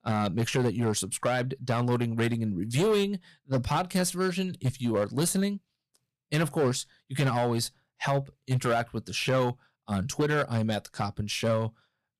uh, make sure that you're subscribed, downloading, rating, and reviewing the podcast version if you are listening. And of course, you can always help interact with the show on Twitter. I'm at the Coppin Show.